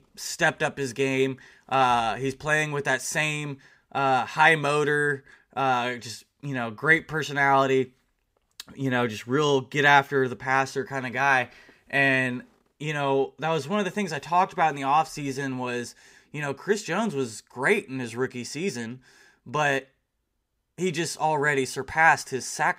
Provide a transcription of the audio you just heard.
stepped up his game uh, he's playing with that same uh, high motor uh, just you know great personality you know just real get after the passer kind of guy and you know that was one of the things i talked about in the offseason season was you know, Chris Jones was great in his rookie season, but he just already surpassed his sack